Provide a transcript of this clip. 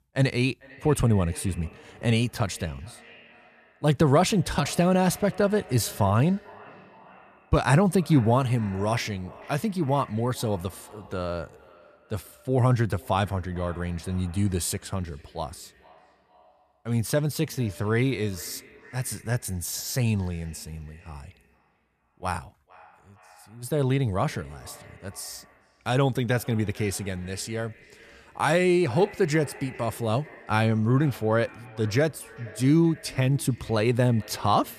and 8 421, excuse me, and 8 touchdowns. Like the rushing touchdown aspect of it is fine, but I don't think you want him rushing. I think you want more so of the the, the 400 to 500 yard range than you do the 600 plus. I mean, seven sixty three is that's that's insanely insanely high. Wow, it's he was their leading rusher last year. That's I don't think that's going to be the case again this year. I hope the Jets beat Buffalo. I am rooting for it. The Jets do tend to play them tough,